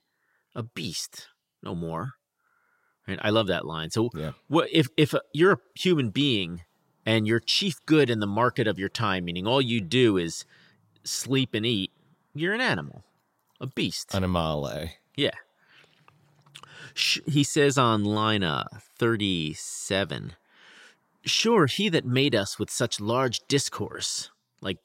A beast, no more. And I love that line. So, yeah. what if, if a, you're a human being and your chief good in the market of your time, meaning all you do is sleep and eat, you're an animal, a beast. Animale. Yeah. He says on line uh, 37 Sure, he that made us with such large discourse, like